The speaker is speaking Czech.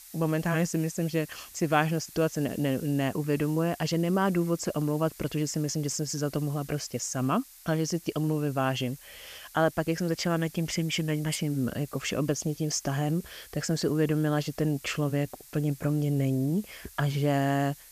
momentálně si myslím, že si vážnost situace ne, ne, neuvědomuje a že nemá důvod se omlouvat, protože si myslím, že jsem si za to mohla prostě sama. A že si ty omluvy vážím. Ale pak, jak jsem začala nad tím přemýšlet, nad naším jako všeobecně tím vztahem, tak jsem si uvědomila, že ten člověk úplně pro mě není a že